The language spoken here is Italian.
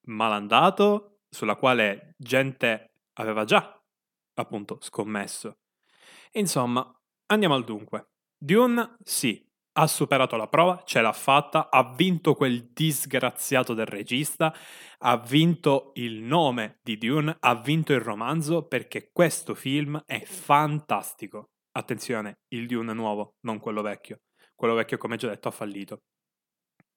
malandato sulla quale gente aveva già appunto scommesso? Insomma, andiamo al dunque. Dune sì. Ha superato la prova, ce l'ha fatta, ha vinto quel disgraziato del regista, ha vinto il nome di Dune, ha vinto il romanzo perché questo film è fantastico. Attenzione: il Dune è nuovo, non quello vecchio. Quello vecchio, come già detto, ha fallito.